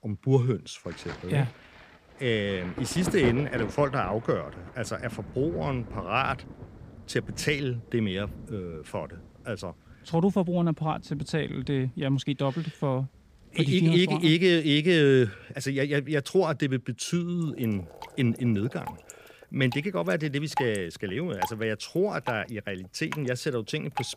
om burhøns, for eksempel. Ja. Øh, I sidste ende er det jo folk, der afgør det. Altså, er forbrugeren parat til at betale det mere øh, for det? Altså, tror du, forbrugeren er parat til at betale det, ja, måske dobbelt for, for ikke, ikke, Ikke, ikke. Altså, jeg, jeg, jeg tror, at det vil betyde en, en, en nedgang. Men det kan godt være, at det er det, vi skal, skal leve med. Altså, hvad jeg tror, at der i realiteten... Jeg sætter jo tingene på